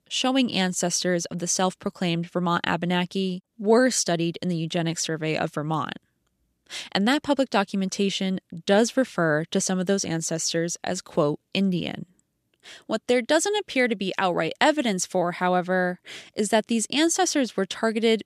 showing ancestors of the self proclaimed Vermont Abenaki were studied in the Eugenics Survey of Vermont and that public documentation does refer to some of those ancestors as quote indian what there doesn't appear to be outright evidence for however is that these ancestors were targeted